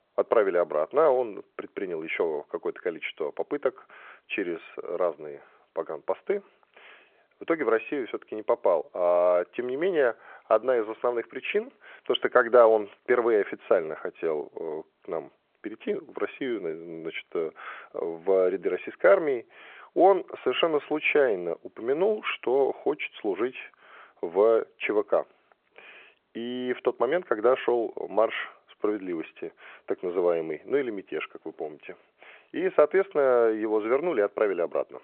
отправили обратно. Он предпринял еще какое-то количество попыток через разные погранпосты. В итоге в Россию все-таки не попал. А, тем не менее, одна из основных причин, то что когда он впервые официально хотел к нам перейти в Россию, значит, в ряды российской армии, он совершенно случайно упомянул, что хочет служить в ЧВК. И в тот момент, когда шел марш справедливости, так называемый, ну или мятеж, как вы помните. И, соответственно, его завернули и отправили обратно.